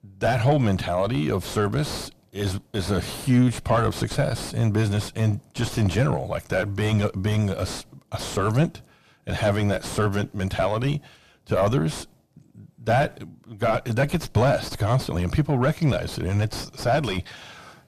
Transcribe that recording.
that whole mentality of service is is a huge part of success in business and just in general. Like that, being a, being a, a servant and having that servant mentality to others, that got that gets blessed constantly and people recognize it. And it's sadly